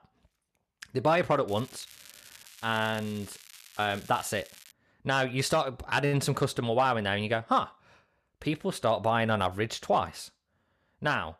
they buy your product once and um, that's it. Now you start adding some customer wow in there and you go, huh, people start buying on average twice. Now